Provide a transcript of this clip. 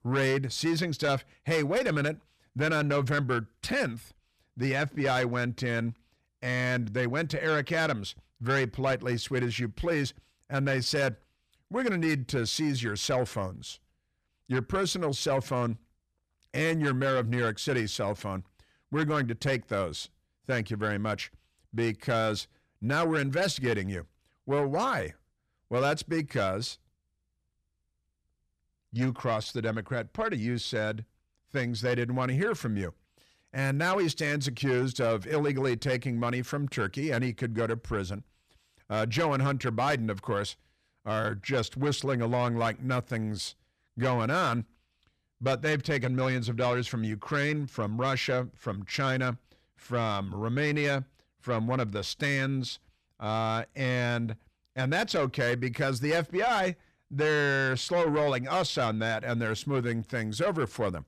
raid, seizing stuff. Hey, wait a minute. Then on November 10th, the FBI went in and they went to Eric Adams very politely sweet as you please, and they said, we're going to need to seize your cell phones. your personal cell phone and your mayor of new york city cell phone. we're going to take those. thank you very much. because now we're investigating you. well, why? well, that's because you crossed the democrat party. you said things they didn't want to hear from you. and now he stands accused of illegally taking money from turkey, and he could go to prison. Uh, Joe and Hunter Biden, of course, are just whistling along like nothing's going on. But they've taken millions of dollars from Ukraine, from Russia, from China, from Romania, from one of the stands. Uh, and, and that's okay because the FBI, they're slow rolling us on that and they're smoothing things over for them.